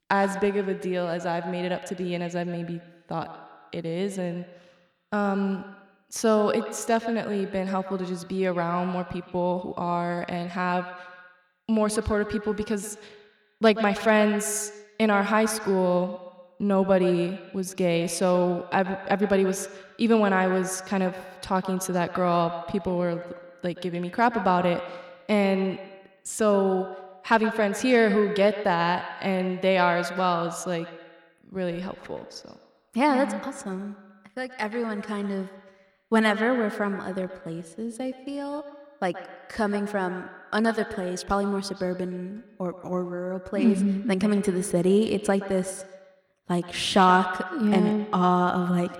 as big of a deal as i've made it up to be and as i maybe thought it is and um so it's definitely been helpful to just be around more people who are and have more supportive people because like my friends in our high school nobody was gay so ev- everybody was even when i was kind of talking to that girl people were like giving me crap about it and so having friends here who get that and they are as well is like really helpful so yeah that's yeah. awesome i feel like everyone kind of whenever we're from other places i feel like coming from another place probably more suburban or, or rural place mm-hmm. and then coming to the city it's like this like shock yeah. and awe of like